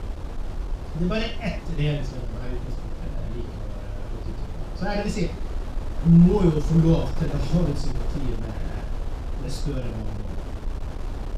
Det er bare ett regjeringsmedlem jeg i utgangspunktet liker har godt inntrykk av. Altså, jeg, si, jeg må jo få lov til å ha litt sympati med, med Støre-mannen nå.